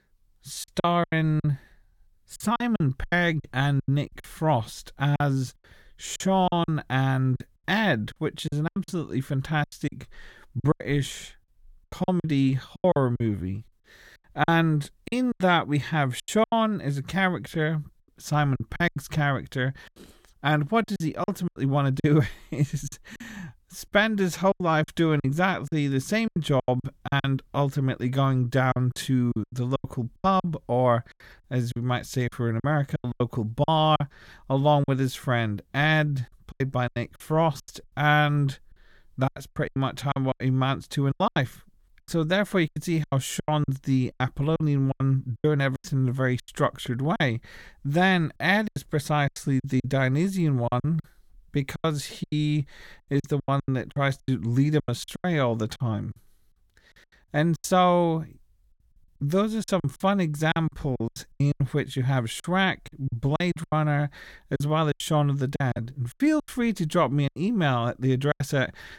starring Simon Pegg and Nick Frost as Shaun and Ed which is an absolutely fantastic British comedy horror movie and in that we have Shaun is a character Simon Pegg's character and what does he ultimately want to do is spend his whole life doing exactly the same job and ultimately going down to the local pub or as we might say if we're in america local bar along with his friend ed played by nick frost and that's pretty much how what he amounts to in life so, therefore, you can see how Sean's the Apollonian one doing everything in a very structured way. Then Ed is precisely the Dionysian one because he is the one that tries to lead him astray all the time. And so. Those are some fun examples in which you have Shrek, Blade Runner, as well as Shaun of the Dead. And feel free to drop me an email at the address at